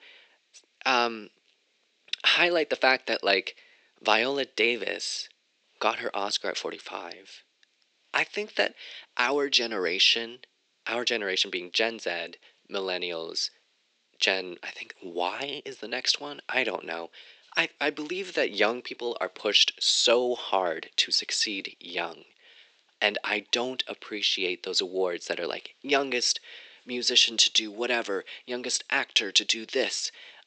um, highlight the fact that like viola davis got her oscar at 45 i think that our generation our generation being Gen Z, Millennials, Gen, I think Y is the next one. I don't know. I, I believe that young people are pushed so hard to succeed young. And I don't appreciate those awards that are like youngest musician to do whatever, youngest actor to do this,